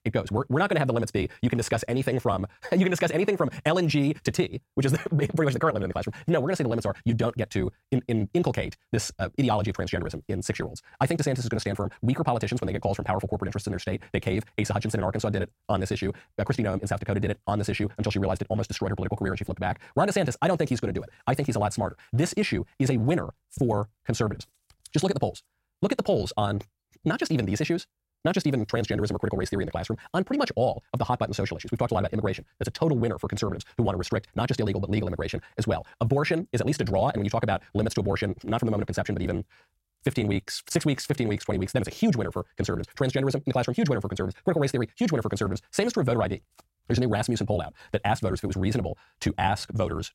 it goes we're, we're not going to have the limits be you can discuss anything from you can discuss anything from l and g to t which is the, pretty much the current limit in the classroom no we're going to say the limits are you don't get to in, in inculcate this uh, ideology of transgenderism in six-year-olds. I think DeSantis is going to stand firm. Weaker politicians, when they get calls from powerful corporate interests in their state, they cave. Asa Hutchinson in Arkansas did it on this issue. Uh, Christine O'Malley in South Dakota did it on this issue until she realized it almost destroyed her political career, and she flipped back. Ron DeSantis, I don't think he's going to do it. I think he's a lot smarter. This issue is a winner for conservatives. Just look at the polls. Look at the polls on not just even these issues, not just even transgenderism or critical race theory in the classroom, on pretty much all of the hot button social issues. We've talked a lot about immigration. That's a total winner for conservatives who want to restrict not just illegal but legal immigration as well. Abortion is at least a draw, and when you talk about limits to abortion, not from the moment of conception, but even 15 weeks, six weeks, 15 weeks, 20 weeks, then it's a huge winner for conservatives. Transgenderism in the classroom, huge winner for conservatives. Critical race theory, huge winner for conservatives. Same as true of voter ID. There's a new Rasmussen poll out that asked voters if it was reasonable to ask voters